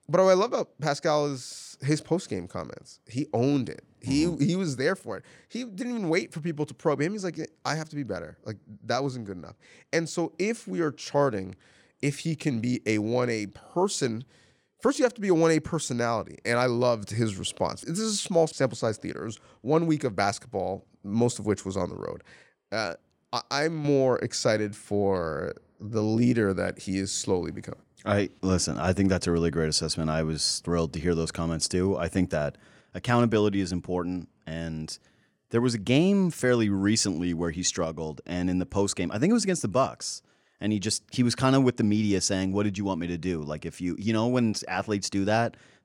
But what I love about Pascal is his post game comments. He owned it. Mm-hmm. He he was there for it. He didn't even wait for people to probe him. He's like, I have to be better. Like that wasn't good enough. And so if we are charting, if he can be a one A person, first you have to be a one A personality. And I loved his response. This is a small sample size. Theaters one week of basketball most of which was on the road uh, i'm more excited for the leader that he is slowly becoming i listen i think that's a really great assessment i was thrilled to hear those comments too i think that accountability is important and there was a game fairly recently where he struggled and in the post game i think it was against the bucks and he just he was kind of with the media saying what did you want me to do like if you you know when athletes do that